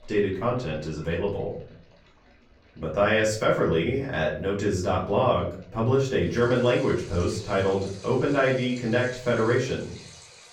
content is available. Matthias Pfefferly at Notiz.blog published a German language post titled OpenID Connect Federation.